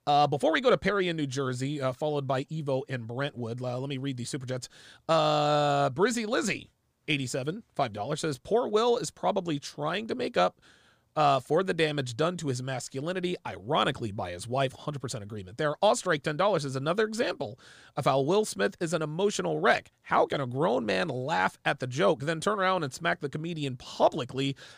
before we go to Perry in New Jersey, uh, followed by Evo and Brentwood. Uh, let me read the super jets: uh, Brizzy, Lizzie. 87 $5 says poor Will is probably trying to make up uh, for the damage done to his masculinity, ironically, by his wife. 100% agreement. There, are All Strike $10 is another example of how Will Smith is an emotional wreck. How can a grown man laugh at the joke, then turn around and smack the comedian publicly,